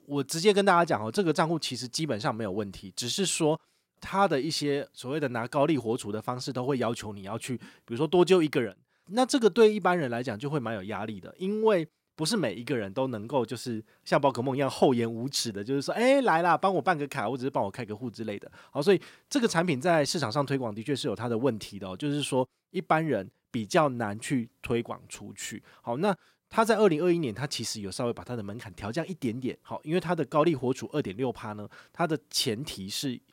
我直接跟大家讲哦，这个账户其实基本上没有问题，只是说。他的一些所谓的拿高利活储的方式，都会要求你要去，比如说多救一个人，那这个对一般人来讲就会蛮有压力的，因为不是每一个人都能够就是像宝可梦一样厚颜无耻的，就是说，哎、欸，来啦，帮我办个卡，或者是帮我开个户之类的。好，所以这个产品在市场上推广的确是有它的问题的、哦，就是说一般人比较难去推广出去。好，那。他在二零二一年，他其实有稍微把他的门槛调降一点点。好，因为他的高利活储二点六趴呢，它的前提是